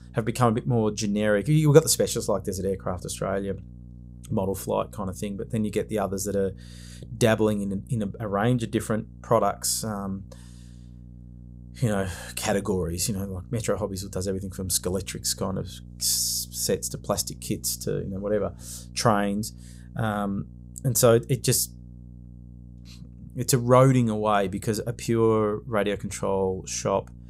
have become a bit more generic. You've got the specialists like Desert Aircraft Australia, Model Flight kind of thing. But then you get the others that are dabbling in a, in a range of different products. Um, you know categories, you know like Metro Hobbies, does everything from Skeletrics kind of sets to plastic kits to you know whatever trains, um. And so it just it's eroding away because a pure radio control shop